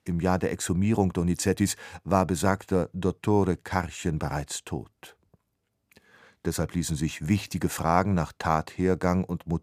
im Jahr der Exhumierung Donizettis, war besagter Dottore Karchen bereits tot. Deshalb ließen sich wichtige Fragen nach Tathergang und